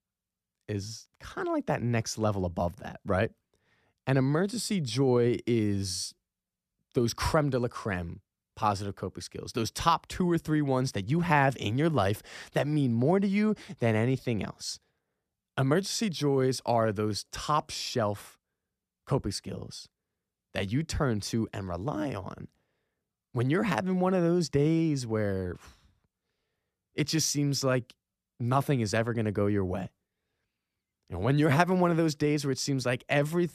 is kind of like that next level above that right and emergency joy is those creme de la creme positive coping skills, those top two or three ones that you have in your life that mean more to you than anything else. Emergency joys are those top shelf coping skills that you turn to and rely on when you're having one of those days where it just seems like nothing is ever going to go your way. You know, when you're having one of those days where it seems like